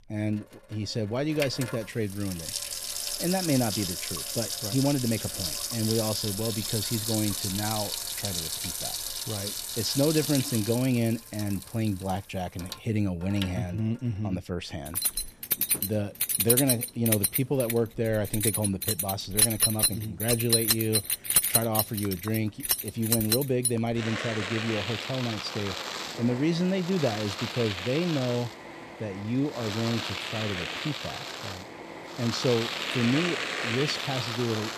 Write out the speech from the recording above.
And he said, "Why do you guys think that trade ruined him?" And that may not be the truth, but right. he wanted to make a point. And we all said, "Well, because he's going to now try to repeat that." Right. It's no difference in going in and playing blackjack and hitting a winning hand mm-hmm, mm-hmm. on the first hand. The they're gonna, you know, the people that work there. I think they call them the pit bosses. They're gonna come up and mm-hmm. congratulate you. Try to offer you a drink. If you win real big, they might even try to give you a hotel night stay. And the reason they do that is because they know that you are going to try to repeat that. Right. And so for me, risk has to do with